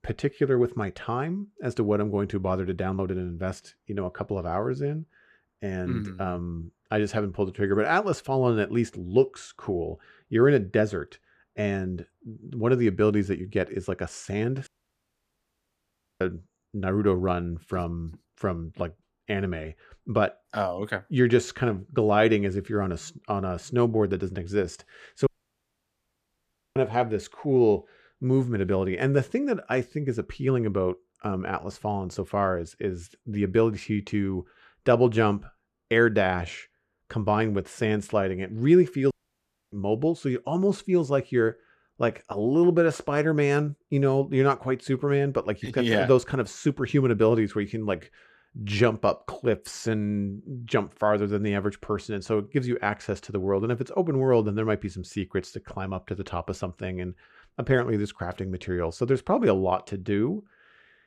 particular with my time as to what I'm going to bother to download it and invest, you know, a couple of hours in. And mm-hmm. um I just haven't pulled the trigger. But Atlas Fallen at least looks cool. You're in a desert, and one of the abilities that you get is like a sand Naruto run from from like anime but oh okay you're just kind of gliding as if you're on a on a snowboard that doesn't exist so kind of have this cool movement ability and the thing that i think is appealing about um Atlas Fallen so far is is the ability to double jump air dash combined with sand sliding it really feels quite mobile so it almost feels like you're like a little bit of Spider Man, you know, you're not quite Superman, but like you've got yeah. those kind of superhuman abilities where you can like jump up cliffs and jump farther than the average person. And so it gives you access to the world. And if it's open world, then there might be some secrets to climb up to the top of something. And apparently there's crafting material. So there's probably a lot to do.